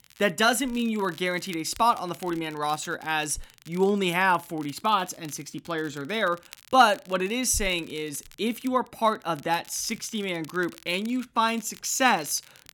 That doesn't mean you are guaranteed a spot on the 40 man roster as you only have 40 spots and 60 players are there. But what it is saying is if you are part of that 60 man group and you find success,